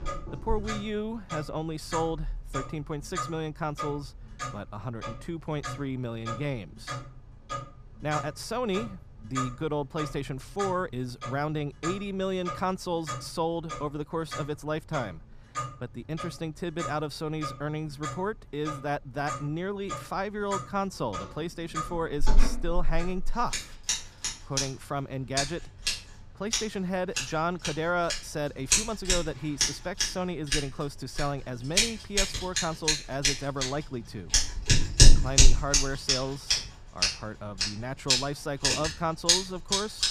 The poor Wii U has only sold 13.6 million consoles but 102.3 million games. Now, at Sony, the good old PlayStation 4 is rounding 80 million consoles sold over the course of its lifetime. But the interesting tidbit out of Sony's earnings report is that that nearly five year old console, the PlayStation 4, is still hanging tough. Quoting from Engadget PlayStation head John Codera said a few months ago that he suspects Sony is getting close to selling as many PS4 consoles as it's ever likely to. Declining hardware sales. Are part of the natural life cycle of consoles, of course,